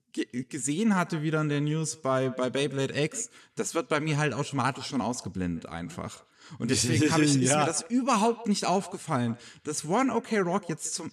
g- gesehen hatte wieder in der News bei, bei Beyblade X, das wird bei mir halt automatisch schon ausgeblendet einfach. Und deswegen kann ich, ist ja. mir das überhaupt nicht aufgefallen, dass One OK Rock jetzt zum